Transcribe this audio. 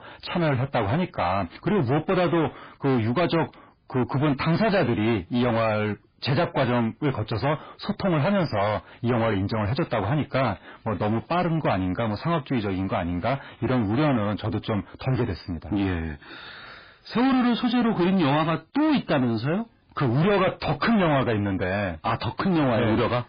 참여를 했다고 하니까 그리고 무엇보다도 그 유가족 그 그분 당사자들이 이 영화를 제작 과정을 거쳐서 소통을 하면서 이 영화를 인정을 해줬다고 하니까 뭐 너무 빠른 거 아닌가, 뭐 상업주의적인 거 아닌가 이런 우려는 저도 좀 덜게 됐습니다. 예, 세월호를 소재로 그린 영화가 또 있다면서요? 그 우려가 더큰 영화가 있는데. 아더큰 영화의 예. 우려가?